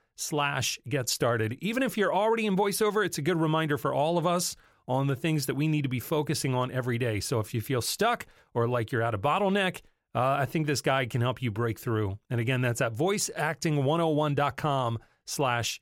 slash get started. Even if you're already in voiceover, it's a good reminder for all of us on the things that we need to be focusing on every day. So if you feel stuck or like you're at a bottleneck, uh, I think this guide can help you break through. And again, that's at voiceacting101.com slash